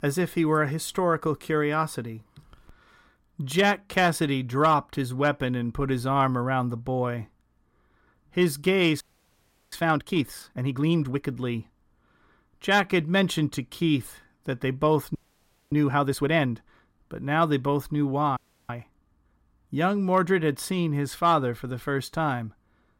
as if he were a historical curiosity. Jack Cassidy dropped his weapon and put his arm around the boy. His gaze found Keith's, and he gleamed wickedly. Jack had mentioned to Keith that they both knew how this would end, but now they both knew why young mordred had seen his father for the first time